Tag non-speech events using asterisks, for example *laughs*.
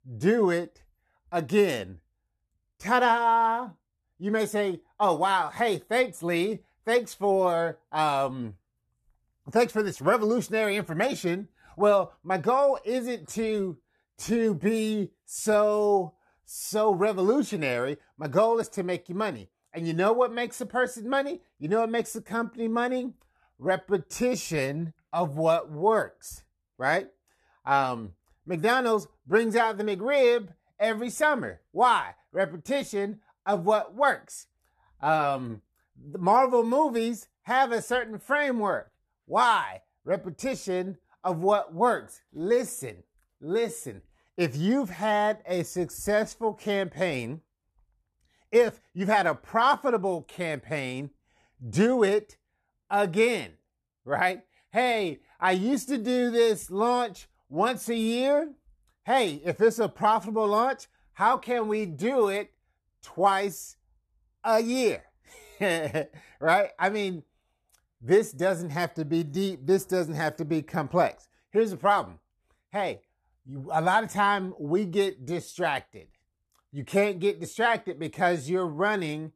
do it again. Ta-da! You may say, "Oh wow, hey, thanks, Lee. Thanks for um, thanks for this revolutionary information." Well, my goal isn't to, to be so so revolutionary. My goal is to make you money. And you know what makes a person money? You know what makes a company money? Repetition of what works. Right? Um, McDonald's brings out the McRib every summer. Why? Repetition of what works. Um, the Marvel movies have a certain framework. Why? Repetition of what works. Listen, listen. If you've had a successful campaign, if you've had a profitable campaign, do it again, right? Hey, I used to do this launch once a year. Hey, if it's a profitable launch, how can we do it twice a year? *laughs* right? I mean, this doesn't have to be deep. This doesn't have to be complex. Here's the problem hey, you, a lot of time we get distracted. You can't get distracted because you're running